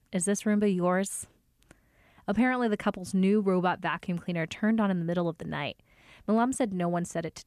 Is this Roomba yours?" Apparently, the couple's new robot vacuum cleaner turned on in the middle of the night. Malam said no one said it to